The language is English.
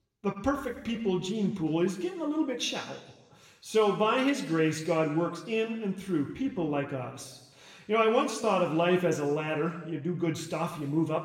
The perfect people gene pool is getting a little bit shallow. So, by His grace, God works in and through people like us. You know, I once thought of life as a ladder. You do good stuff, you move up